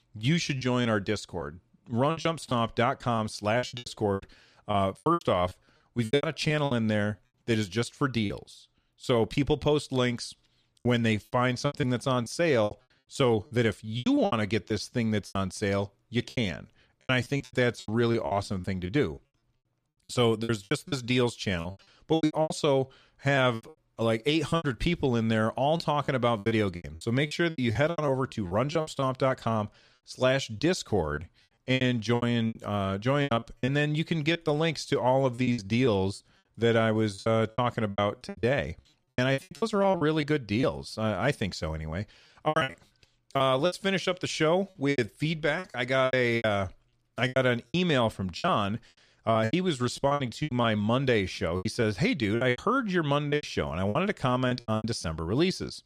you should join our Discord. Runjumpstomp.com/discord. Uh, first off, we've got a channel in there that is just for deals. So people post links when they find something that's on sale, so that if you want to get this thing that's on sale, you can. And I think that that's a really awesome thing to do. So there's just this deals channel but we also have like 800 people in there all talking about video games so make sure that you head on over to runjumpstomp.com slash discord and join uh, join up and then you can get the links to all of these deals that I was uh, talking about today and I think those are all really good deals I, I think so anyway all right uh, let's finish up the show with feedback I got a, uh, I got an email from John. Uh, he was responding to my Monday show. He says, Hey, dude, I heard your Monday show and I wanted to comment on December releases.